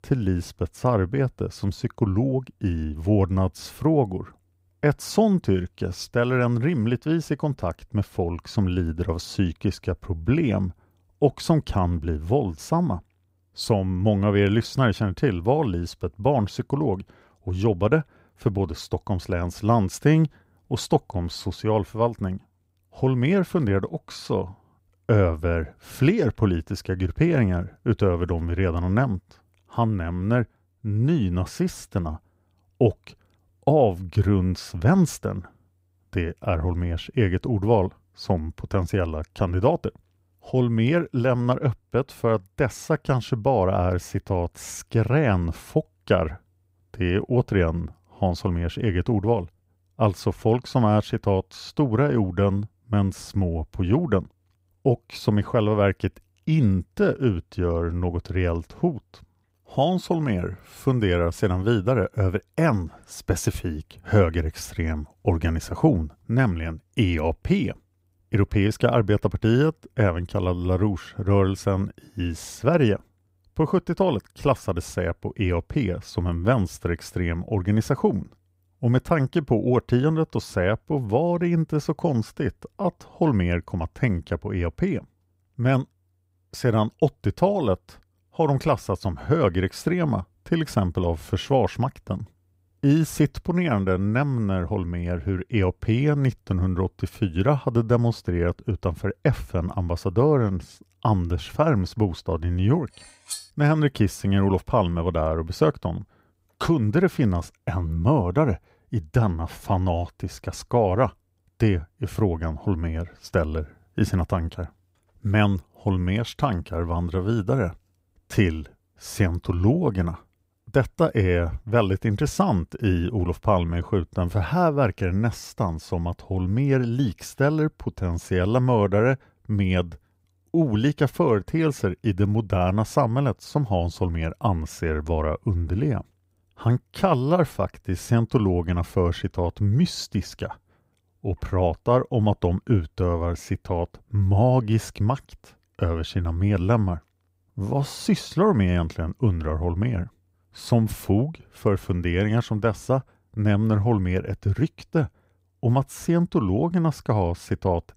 till Lisbets arbete som psykolog i vårdnadsfrågor ett sådant yrke ställer en rimligtvis i kontakt med folk som lider av psykiska problem och som kan bli våldsamma. Som många av er lyssnare känner till var Lisbeth barnpsykolog och jobbade för både Stockholms läns landsting och Stockholms socialförvaltning. Holmer funderade också över fler politiska grupperingar utöver de vi redan har nämnt. Han nämner nynazisterna och Avgrundsvänstern, det är Holmers eget ordval som potentiella kandidater. Holmer lämnar öppet för att dessa kanske bara är citat skränfockar. Det är återigen Hans Holmers eget ordval. Alltså folk som är citat stora i orden men små på jorden. Och som i själva verket inte utgör något reellt hot. Hans Holmer funderar sedan vidare över en specifik högerextrem organisation, nämligen EAP Europeiska Arbetarpartiet, även kallad La rörelsen i Sverige. På 70-talet klassades SÄPO EAP som en vänsterextrem organisation och med tanke på årtiondet och SÄPO var det inte så konstigt att Holmer kom att tänka på EAP. Men sedan 80-talet har de klassats som högerextrema, till exempel av försvarsmakten. I sitt ponerande nämner Holmer hur EAP 1984 hade demonstrerat utanför fn ambassadörens Anders Färms bostad i New York. När Henry Kissinger och Olof Palme var där och besökte honom kunde det finnas en mördare i denna fanatiska skara? Det är frågan Holmer ställer i sina tankar. Men Holmérs tankar vandrar vidare. Till scientologerna. Detta är väldigt intressant i Olof Palme i för här verkar det nästan som att Holmer likställer potentiella mördare med olika företeelser i det moderna samhället som Hans Holmer anser vara underliga. Han kallar faktiskt scientologerna för citat mystiska och pratar om att de utövar citat magisk makt över sina medlemmar. Vad sysslar de med egentligen, undrar Holmer. Som fog för funderingar som dessa nämner Holmer ett rykte om att scientologerna ska ha citat,